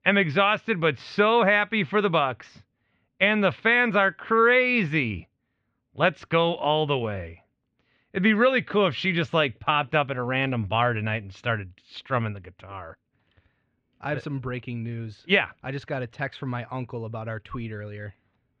I'm exhausted but so happy for the Bucks and the fans are crazy. Let's go all the way. It'd be really cool if she just like popped up at a random bar tonight and started strumming the guitar. I have some breaking news. Yeah. I just got a text from my uncle about our tweet earlier.